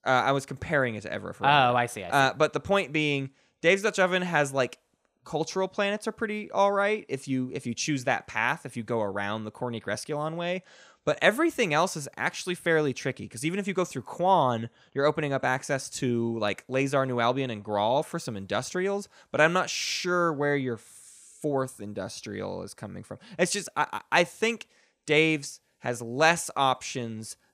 I was comparing it to evera Forever. Oh, I see. I see. Uh, but the point being, Dave's Dutch Oven has like cultural planets are pretty all right if you if you choose that path if you go around the Cornique Resculon way. But everything else is actually fairly tricky because even if you go through Quan, you're opening up access to like Lazar, New Albion, and Grawl for some industrials. But I'm not sure where your fourth industrial is coming from. It's just, I, I think Dave's has less options